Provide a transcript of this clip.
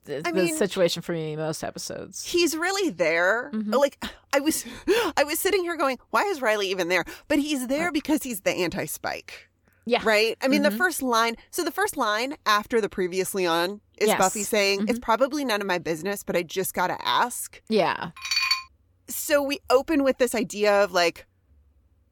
the, the I mean, situation for me, in most episodes. He's really there. Mm-hmm. Like I was, I was sitting here going, "Why is Riley even there?" But he's there right. because he's the anti-Spike. Yeah. Right. I mean, mm-hmm. the first line. So the first line after the previously on is yes. Buffy saying, mm-hmm. "It's probably none of my business, but I just got to ask." Yeah. So we open with this idea of like,